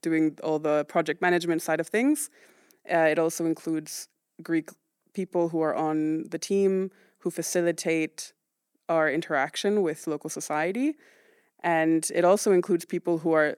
doing all the project management side of things uh, it also includes greek people who are on the team who facilitate our interaction with local society and it also includes people who are